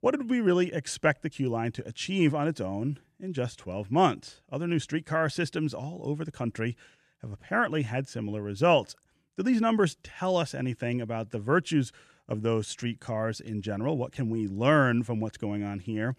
what did we really expect the Q Line to achieve on its own in just 12 months? Other new streetcar systems all over the country have apparently had similar results. Do these numbers tell us anything about the virtues? of those streetcars in general. What can we learn from what's going on here?